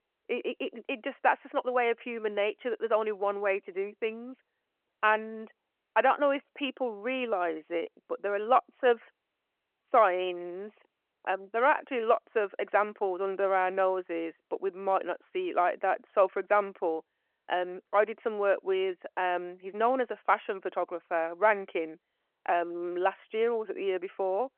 it it, it it just that's just not the way of human nature that there's only one way to do things and I don't know if people realize it, but there are lots of signs. Um, there are actually lots of examples under our noses, but we might not see it like that. So, for example, um I did some work with um, he's known as a fashion photographer, Rankin, um, last year, or was it the year before,